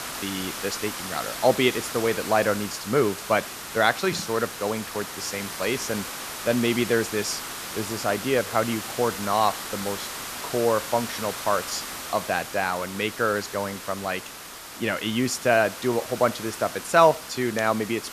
the the staking router, albeit it's the way that Lido needs to move, but they're actually yeah. sort of going towards the same place. And then maybe there's this, there's this idea of how do you cordon off the most core functional parts of that DAO. And maker is going from like, you know, it used to do a whole bunch of this stuff itself to now maybe it's